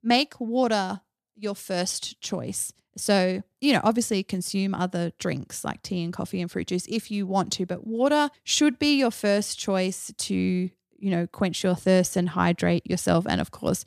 make water your first choice. So, you know, obviously consume other drinks like tea and coffee and fruit juice if you want to, but water should be your first choice to, you know, quench your thirst and hydrate yourself and of course,